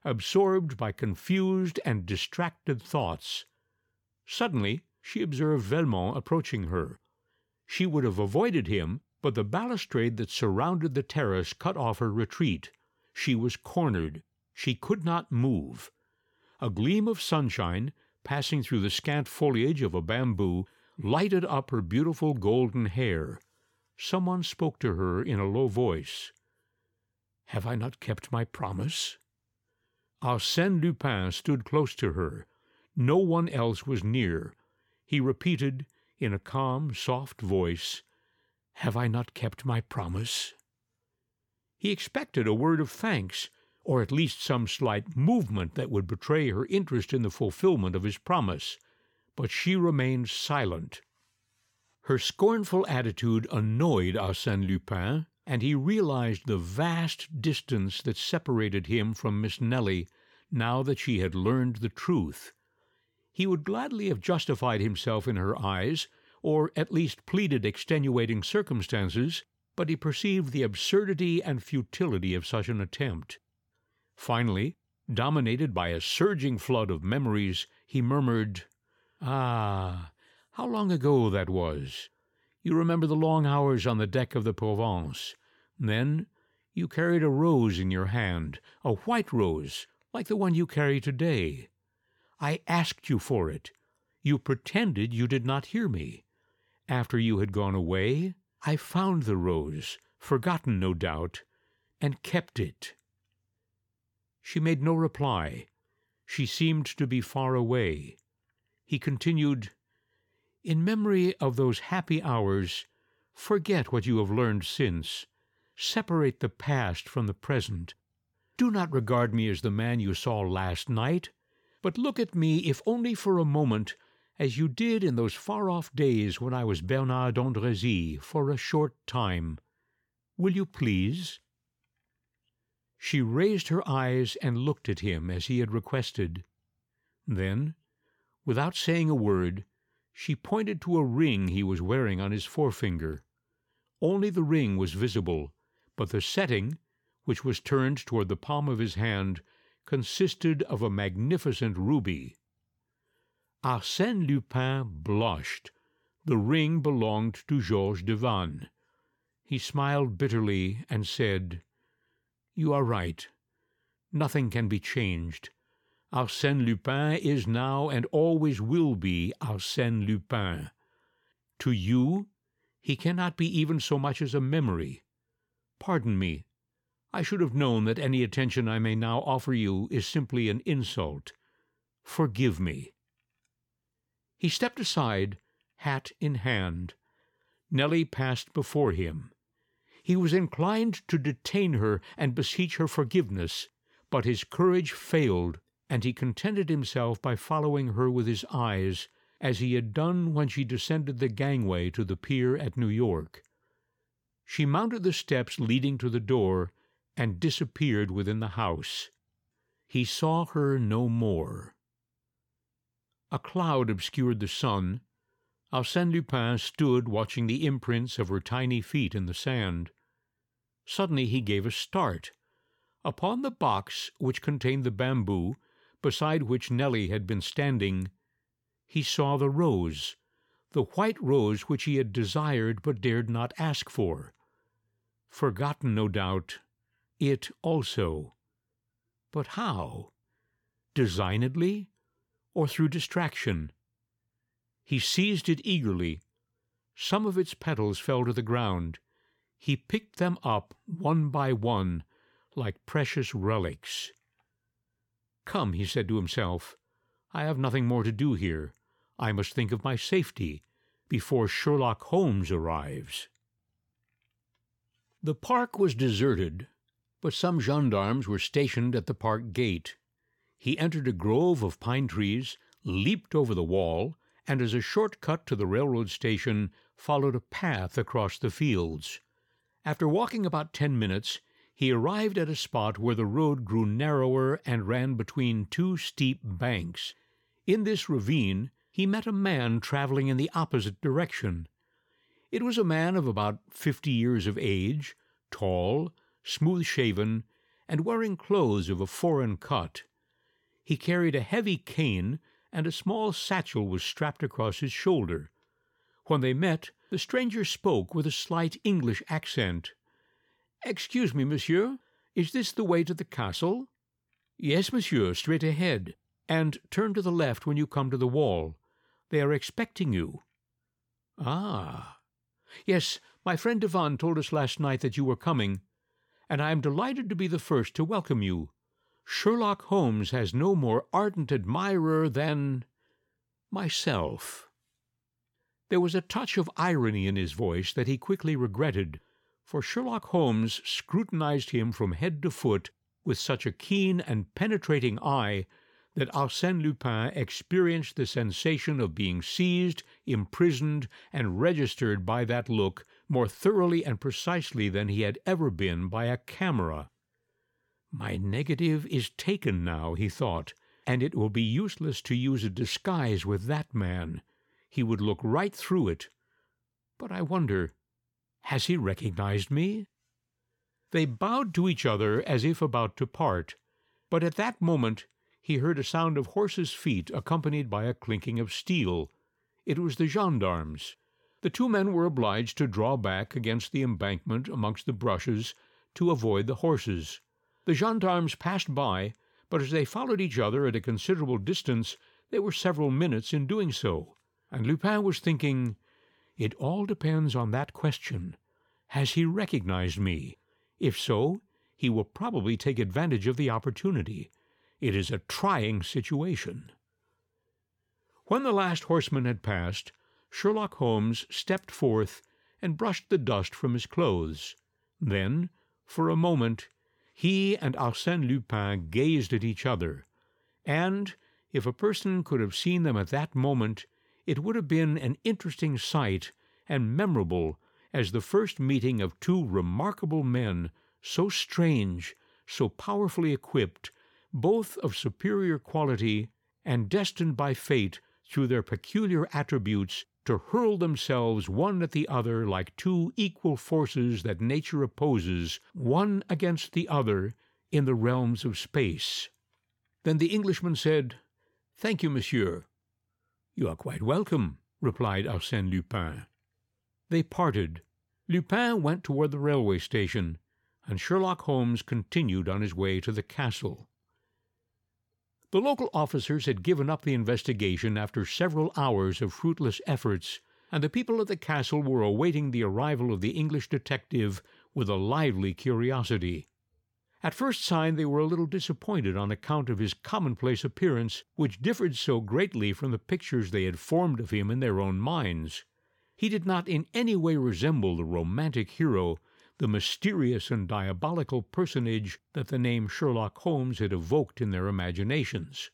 absorbed by confused and distracted thoughts. Suddenly she observed Velmont approaching her. She would have avoided him, but the balustrade that surrounded the terrace cut off her retreat. She was cornered. She could not move. A gleam of sunshine passing through the scant foliage of a bamboo lighted up her beautiful golden hair. Someone spoke to her in a low voice. "Have I not kept my promise?" Arsène Lupin stood close to her. No one else was near. He repeated in a calm, soft voice, "Have I not kept my promise?" He expected a word of thanks. Or at least some slight movement that would betray her interest in the fulfillment of his promise, but she remained silent. Her scornful attitude annoyed Arsene Lupin, and he realized the vast distance that separated him from Miss Nelly. Now that she had learned the truth, he would gladly have justified himself in her eyes, or at least pleaded extenuating circumstances. But he perceived the absurdity and futility of such an attempt. Finally, dominated by a surging flood of memories, he murmured, Ah, how long ago that was. You remember the long hours on the deck of the Provence. Then you carried a rose in your hand, a white rose, like the one you carry to day. I asked you for it. You pretended you did not hear me. After you had gone away, I found the rose, forgotten no doubt, and kept it she made no reply she seemed to be far away he continued in memory of those happy hours forget what you have learned since separate the past from the present do not regard me as the man you saw last night but look at me if only for a moment as you did in those far-off days when i was bernard d'andresy for a short time will you please she raised her eyes and looked at him as he had requested. Then, without saying a word, she pointed to a ring he was wearing on his forefinger. Only the ring was visible, but the setting, which was turned toward the palm of his hand, consisted of a magnificent ruby. Arsene Lupin blushed. The ring belonged to Georges Devane. He smiled bitterly and said, you are right. Nothing can be changed. Arsène Lupin is now and always will be Arsène Lupin. To you, he cannot be even so much as a memory. Pardon me. I should have known that any attention I may now offer you is simply an insult. Forgive me. He stepped aside, hat in hand. Nelly passed before him. He was inclined to detain her and beseech her forgiveness, but his courage failed, and he contented himself by following her with his eyes, as he had done when she descended the gangway to the pier at New York. She mounted the steps leading to the door and disappeared within the house. He saw her no more. A cloud obscured the sun. Arsne Lupin stood watching the imprints of her tiny feet in the sand. Suddenly he gave a start. Upon the box which contained the bamboo, beside which Nelly had been standing, he saw the rose, the white rose which he had desired but dared not ask for. Forgotten, no doubt, it also. But how? Designedly? Or through distraction? He seized it eagerly. Some of its petals fell to the ground. He picked them up one by one like precious relics. Come, he said to himself, I have nothing more to do here. I must think of my safety before Sherlock Holmes arrives. The park was deserted, but some gendarmes were stationed at the park gate. He entered a grove of pine trees, leaped over the wall, and as a short cut to the railroad station, followed a path across the fields. After walking about ten minutes, he arrived at a spot where the road grew narrower and ran between two steep banks. In this ravine, he met a man traveling in the opposite direction. It was a man of about fifty years of age, tall, smooth shaven, and wearing clothes of a foreign cut. He carried a heavy cane, and a small satchel was strapped across his shoulder. When they met, the stranger spoke with a slight english accent excuse me monsieur is this the way to the castle yes monsieur straight ahead and turn to the left when you come to the wall they are expecting you ah yes my friend devon told us last night that you were coming and i am delighted to be the first to welcome you sherlock holmes has no more ardent admirer than myself there was a touch of irony in his voice that he quickly regretted, for Sherlock Holmes scrutinized him from head to foot with such a keen and penetrating eye that Arsne Lupin experienced the sensation of being seized, imprisoned, and registered by that look more thoroughly and precisely than he had ever been by a camera. "My negative is taken now," he thought, "and it will be useless to use a disguise with that man. He would look right through it. But I wonder, has he recognized me? They bowed to each other as if about to part, but at that moment he heard a sound of horses' feet accompanied by a clinking of steel. It was the gendarmes. The two men were obliged to draw back against the embankment amongst the brushes to avoid the horses. The gendarmes passed by, but as they followed each other at a considerable distance, they were several minutes in doing so. And Lupin was thinking, It all depends on that question. Has he recognized me? If so, he will probably take advantage of the opportunity. It is a trying situation. When the last horseman had passed, Sherlock Holmes stepped forth and brushed the dust from his clothes. Then, for a moment, he and Arsène Lupin gazed at each other, and, if a person could have seen them at that moment, it would have been an interesting sight and memorable as the first meeting of two remarkable men, so strange, so powerfully equipped, both of superior quality, and destined by fate, through their peculiar attributes, to hurl themselves one at the other like two equal forces that nature opposes, one against the other, in the realms of space. Then the Englishman said, Thank you, monsieur. You are quite welcome, replied Arsene Lupin. They parted. Lupin went toward the railway station, and Sherlock Holmes continued on his way to the castle. The local officers had given up the investigation after several hours of fruitless efforts, and the people at the castle were awaiting the arrival of the English detective with a lively curiosity. At first sight, they were a little disappointed on account of his commonplace appearance, which differed so greatly from the pictures they had formed of him in their own minds. He did not, in any way, resemble the romantic hero, the mysterious and diabolical personage that the name Sherlock Holmes had evoked in their imaginations.